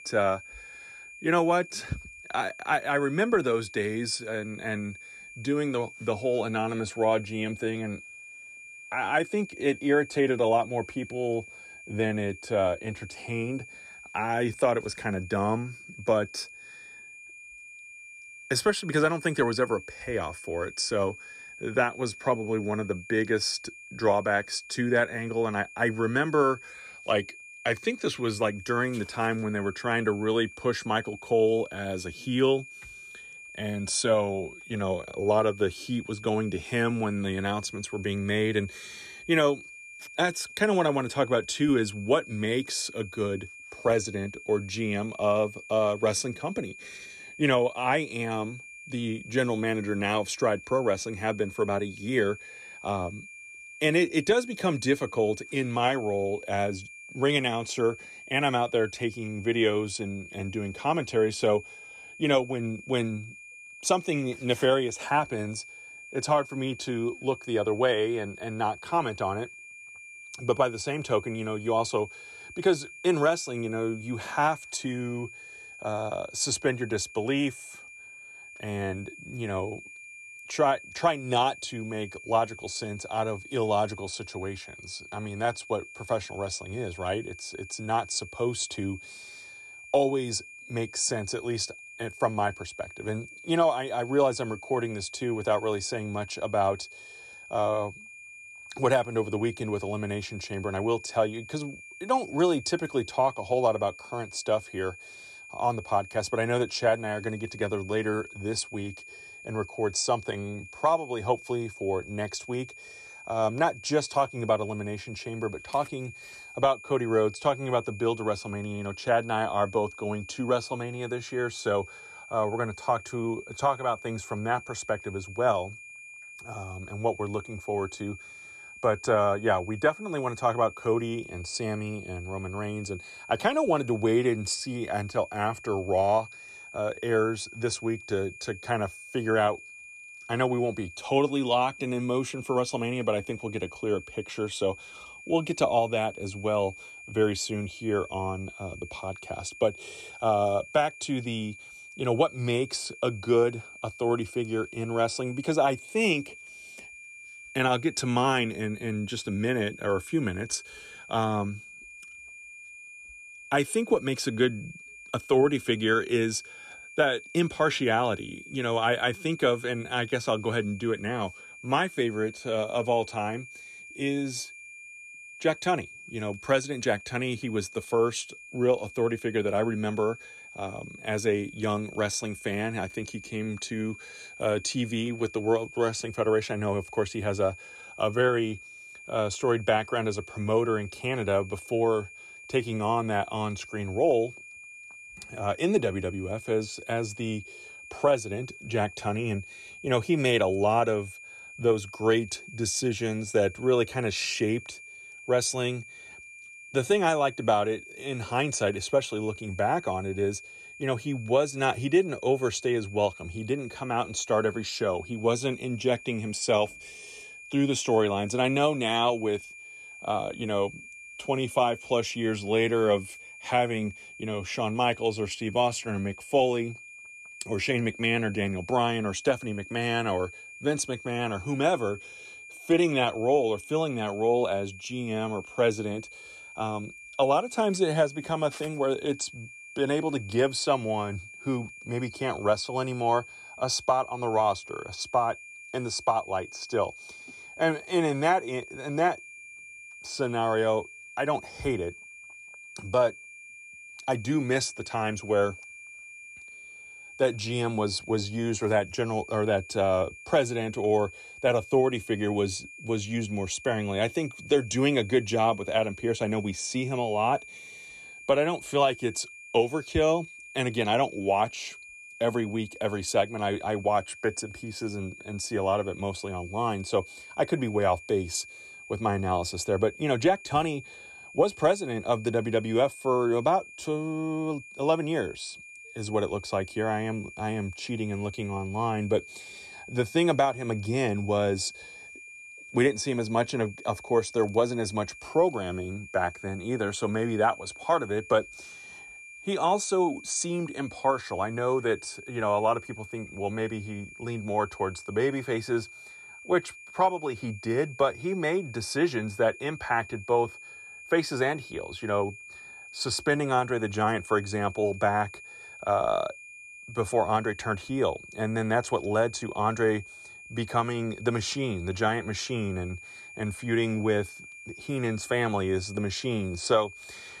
uh, you know what? I, I I remember those days and and doing the, the whole anonymous raw gm thing and I, I think it irritated a lot more people than it uh, entertained i thought it was kind of dumb but especially because i don't think there was ever a payoff for it so that was probably one of the biggest drawbacks to that angle and i, I remember like i think this was like during the time when they were trying to really push michael cole as a heel And so, you know, a lot of the heat was going to him when the announcements were being made. And, you know, that's kind of what I want to talk about too is what makes a good president or GM of a wrestling company. You know, I am the general manager now of Stride Pro Wrestling, have been for about a year. Um, And it it does become difficult in my role as ring announcer. And I'm out there taking videos and, and doing commentary. So, you know, when, when, Something nefarious happens; it's hard for me to look the other way and and not comment on it. But by the same token, you know, you also, because in wrestling, you know, you have to uh, suspend your disbelief and you know try try not to make logical sense out of illogical situations. I mean, that's what professional wrestling is, right? It's it's not supposed to always make sense, at least. From my perspective. And, you know, I, I realize I'm recording this too without really saying much about uh, what happened over the weekend with Elimination Chamber. And I will tell you, because we don't really typically talk a whole lot about current stuff here on the podcast, but I know that Chad and I are going to get together later this week and record something, probably, hopefully, for next week. Um, not just talking about Elimination Chamber, but talking about Cody Rhodes, talking about the build to WrestleMania. You know, Chad and I are both going to WrestleMania this year, so uh, we're going to talk to talk about things from that perspective as well, um, and what we're looking forward to. But uh, yeah, we definitely want to talk about Cody and Sammy and Roman Reigns, and I kind of wanted to wait and see until after Raw uh, airs this week to to kind of figure out. I know we won't be totally locked and in motion for WrestleMania, but I think we'll get a clearer picture. So we'll get to all that as well very soon here on uh, the podcast. But uh, back to the, you know, what makes a good authority figure in wrestling? Because I think, and I'll get to mine in in just a minute or a few minutes. Um, I think what makes a good authority figure is. That impartiality, you know, I, I think of, and I guess I'll go ahead and do it now. My favorite uh, of all time is Jack Tunney. You know, President Jack Tunney, he was the first real authority figure that I remember um, as a young wrestling fan. I think he came to uh, TV with the World Wrestling Federation. I know, of course, he has a, a very uh, storied background as a promoter in Canada before taking on that on screen role. Uh, in the WWF, as as the president Jack Tunney, and you know he made a lot of those great decisions that really kind of shaped wrestling. The thing I liked about it, in hindsight, especially looking back on it, is you know he was not he didn't overstay his welcome. He didn't come out and start every show. He wasn't injecting himself through the storylines. And I know now, with uh, you know twenty five plus years later of Having you know Sean Michaels or Steve Austin or Mick Foley or Shane McMahon or Daniel Bryan or Stephanie McMahon or Vince McMahon or whomever fitting that role or filling that role as GM or president, um, a lot of times it has become a thing where it's been able to give someone who maybe can't wrestle anymore a spot on the roster, a spot in the spotlight still, and, and in that in that scenario, I don't hate it, but. I do miss the times where that GM was was used, or that general, or that uh, president, or that authority figure was was used more sparingly. I think they're doing a good job with Adam Pierce. I know we see him a lot, but I don't feel like it's overkill. And again, I don't watch every week, every segment. I, I watch bits and pieces and, and see a lot of it mostly online. So I could be way off base with my analysis there. But you know, Jack Tunney was president of the WWF for about 11 years is what it looks like here I am I am cheating and looking online but the thing about him again was we didn't see him as much and of course there wasn't as much programming back then either so maybe that was part of it but he also seemed impartial I know that you know a lot of people think well maybe he leaned more towards the baby faces which probably he did but he made decisions that impacted both Faces and heels, you know, suspending Andre the Giant, for example, back uh, before Andre turned heel, and then that's what led to Andre becoming the Machine, the Giant Machine, and and feuding with Heenan's family as the Machine. So,